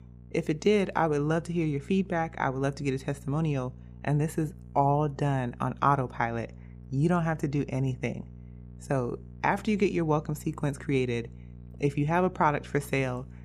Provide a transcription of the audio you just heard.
If it did, I would love to hear your feedback. I would love to get a testimonial. And this is all done on autopilot. You don't have to do anything. So after you get your welcome sequence created, if you have a product for sale,